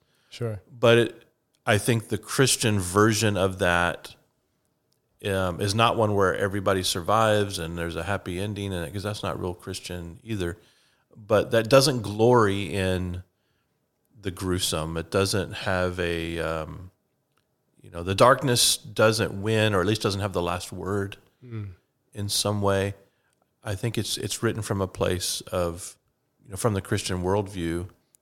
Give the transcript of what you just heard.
Sure. But it, I think the Christian version of that. Um, is not one where everybody survives and there's a happy ending in it because that's not real Christian either. But that doesn't glory in the gruesome. It doesn't have a um, you know the darkness doesn't win or at least doesn't have the last word mm. in some way. I think it's it's written from a place of you know from the Christian worldview,